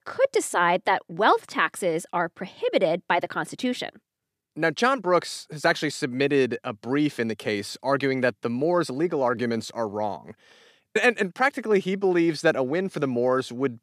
could decide that wealth taxes are prohibited by the Constitution. Now, John Brooks has actually submitted a brief in the case arguing that the Moors' legal arguments are wrong. And, and practically, he believes that a win for the Moors would